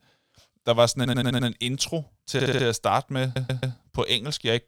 der var sådan en intro til at starte med på engelsk, jeg